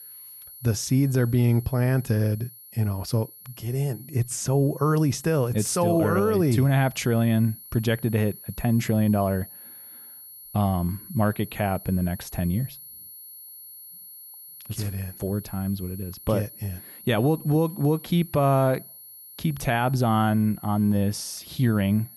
the seeds are being planted, you know, so get in. It's so early still. It's, it's so still early. early. Two and a half trillion projected to hit a $10 trillion um market cap in the next 10 years. Four times what it is, but yeah, we'll we'll we'll keep uh, keep tabs on on this hearing